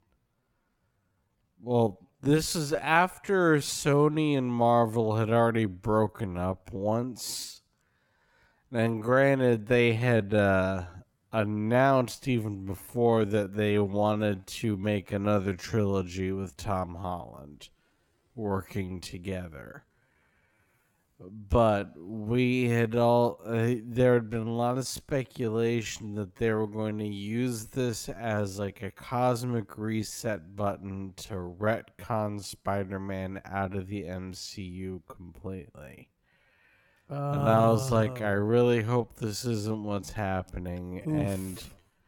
Well, this is after Sony and Marvel had already broken up once, and then granted, they had uh, announced even before that they wanted to make another trilogy with Tom Holland working together. But we had all uh, there had been a lot of speculation that they were going to use this as like a cosmic reset button to retcon Spider-Man out of the MCU completely. Uh, and I was like, I really hope this isn't what's happening. Oof. And